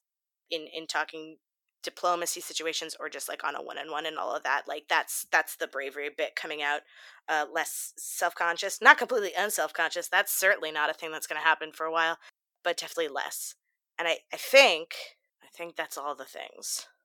In, in talking diplomacy situations or just like on a one on one and all of that like that's that's the bravery bit coming out uh, less self conscious not completely unself conscious that's certainly not a thing that's gonna happen for a while but definitely less and I I think I think that's all the things